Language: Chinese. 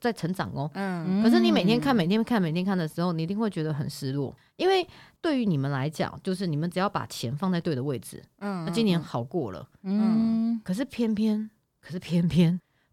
在成长哦、喔嗯。可是你每天看、嗯，每天看，每天看的时候，你一定会觉得很失落，因为对于你们来讲，就是你们只要把钱放在对的位置，嗯,嗯,嗯，今年好过了，嗯,嗯，可是偏偏，可是偏偏。